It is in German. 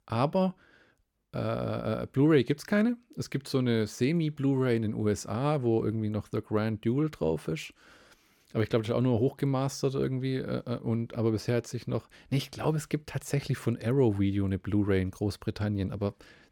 aber äh, Blu-ray gibt es keine. Es gibt so eine Semi-Blu-Ray in den USA, wo irgendwie noch The Grand Duel drauf ist. Aber ich glaube, das ist auch nur hochgemastert irgendwie äh, und aber bisher hat sich noch, nee, ich glaube, es gibt tatsächlich von Arrow Video eine Blu-Ray in Großbritannien, aber